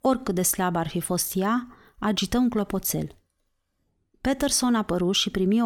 oricât de slab ar fi fost ea, agită un clopoțel. Peterson a părut și primi